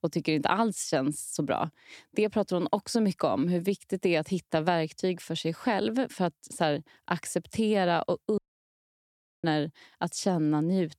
och tycker inte alls känns så bra. Det pratar hon också mycket om. Hur viktigt det är att hitta verktyg för sig själv för att så här, acceptera och unna partner att känna